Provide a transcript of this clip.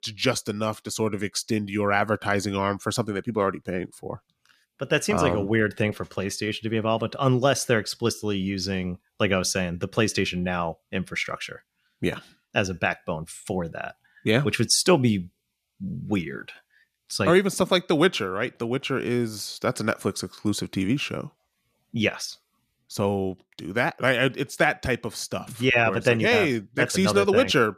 just enough to sort of extend your advertising arm for something that people are already paying for. But that seems um, like a weird thing for PlayStation to be involved, but to, unless they're explicitly using. Like I was saying, the PlayStation Now infrastructure, yeah, as a backbone for that, yeah, which would still be weird. It's like, or even stuff like The Witcher, right? The Witcher is that's a Netflix exclusive TV show. Yes. So do that. It's that type of stuff. Yeah, but then like, you, hey, have, next season of The thing. Witcher,